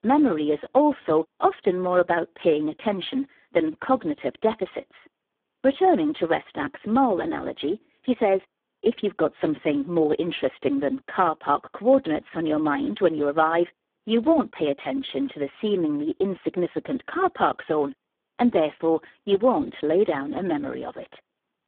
Memory is also often more about paying attention than cognitive deficits. Returning to Restack's mole analogy, he says if you've got something more interesting than car park coordinates on your mind when you arrive, you won't pay attention to the seemingly insignificant car park zone. And therefore, you won't lay down a memory of it.